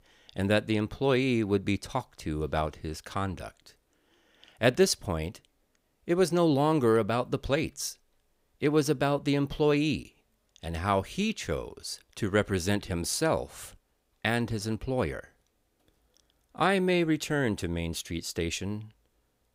and that the employee would be talked to about his conduct. At this point, it was no longer about the plates. It was about the employee and how he chose to represent himself and his employer. I may return to Main Street Station